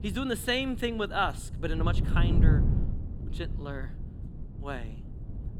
he's doing the same thing with us, but in a much kinder, gentler way.